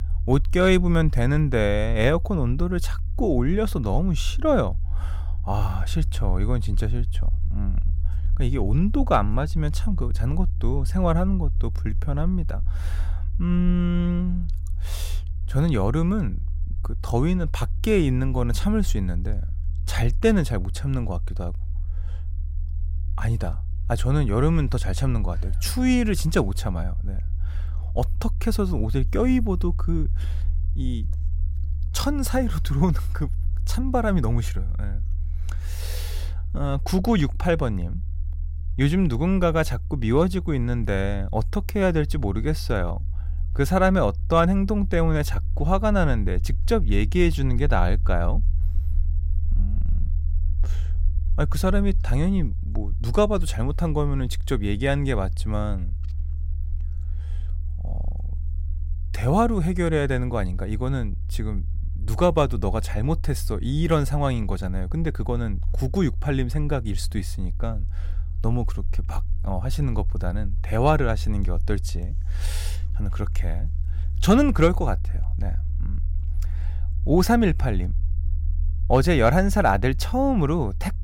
옷껴 입으면 되는데 에어컨 온도를 자꾸 올려서 너무 싫어요. 아, 싫죠. 이건 진짜 싫죠. 음. 그러니까 이게 온도가 안 맞으면 참그 자는 것도 생활하는 것도 불편합니다. 음, 저는 여름은 그 더위는 밖에 있는 거는 참을 수 있는데 잘 때는 잘못 참는 것 같기도 하고 아니다 아 저는 여름은 더잘 참는 것 같아요 추위를 진짜 못 참아요 네 어떻게 해서든 옷을 껴입어도 그이천 사이로 들어오는 그찬 바람이 너무 싫어요 네. 어, 9968번님 요즘 누군가가 자꾸 미워지고 있는데 어떻게 해야 될지 모르겠어요. 그 사람의 어떠한 행동 때문에 자꾸 화가 나는데 직접 얘기해 주는 게 나을까요 음 아니 그 사람이 당연히 뭐 누가 봐도 잘못한 거면은 직접 얘기하는 게 맞지만 어~ 대화로 해결해야 되는 거 아닌가 이거는 지금 누가 봐도 너가 잘못했어 이런 상황인 거잖아요 근데 그거는 (9968님) 생각일 수도 있으니까 너무 그렇게 막 어, 하시는 것보다는 대화를 하시는 게 어떨지 저는 그렇게. 저는 그럴 것 같아요. 네. 음. 5318님. 어제 11살 아들 처음으로